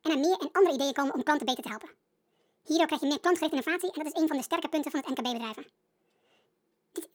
en er meer en andere ideeën komen om klanten beter te helpen. Hierdoor krijg je meer klantgerichte innovatie en dat is een van de sterke punten van het NKB-bedrijven. Dit